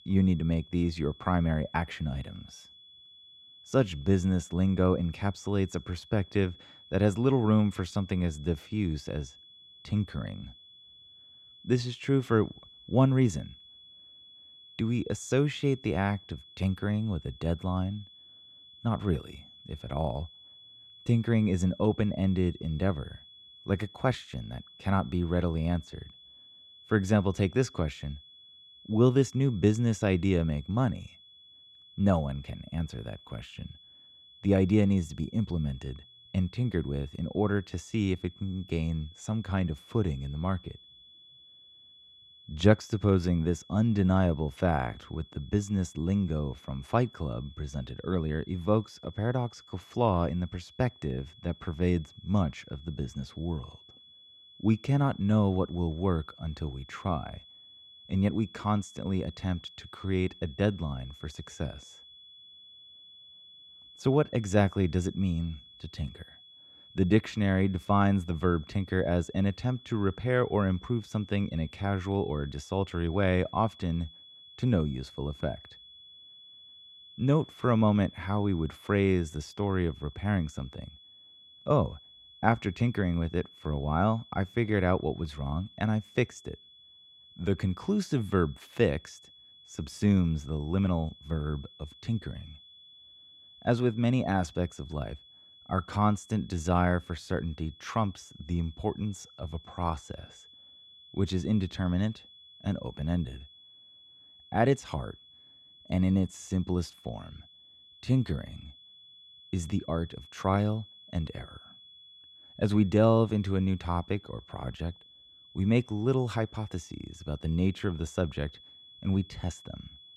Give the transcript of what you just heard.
You need to make these your primary action items. Such business lingo encapsulates a perspective that has little room for something as diffuse as tinkering. This is true for one reason. Do we associate the act of tinkering with a deadline? Not really, if at all. Tinkering is an open ended endeavor, like a question that cannot be readily answered. For example, take this question Will this new business idea make money? No one can answer that question. The idea needs to be implemented and tinkered with in order to see if it can gain some kind of footing in the market. Juxtaposing this undeniable fact with the business lingo from Fight Club presented earlier evokes a paradoxical flaw in the perspective that pervades much of the business world. We cannot know what will work until we try. And yet, we constantly attempt to create a deadline for success. So, what exactly does it mean to tinker? The dictionary defines the verb tinker as an attempt to repair or improve something in a casual or a desultory way, often to no useful effect. Note for a moment how we would phrase the story of repairing something Oh, after tinkering with it for a while, I figured out what was wrong and I fixed it. The conclusive verb fixed subsumes the liminal verb of tinkering. As with many aspects of life, our constant desire for certainty trumps the importance of a process, which is indeterminate and open ended. At its heart, and in its simplest form, tinkering is the art of trial and error. As we delve into a new topic or project, we make little hypotheses about the nature of the subject and we test them.